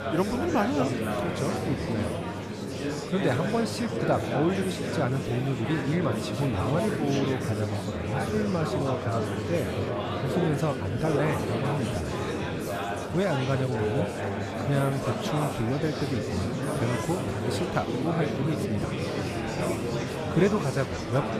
이런 분들 많아요 그렇죠 음. 네 그런데 한 번씩 그닥 어울리고 싶지 않은 동료들이 일 마치고 영화를 보러 가자고 하거나 술 마시러 가자고 할때 웃으면서 안 갈래라고 합니다. 음. 왜안 가냐고 물으면 그냥 대충 둘러댈 때도 있고 대놓고 가기 싫다고 할 때도 있습니다. 음. 그래도 가자고 몇